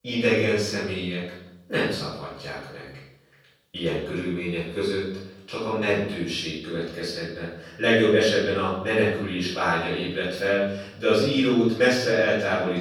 idegen személyek nem szabhatják meg. Ilyen körülmények között csak a meddőség következhet be, legjobb esetben a menekülés vágya ébredt fel, de az írót messze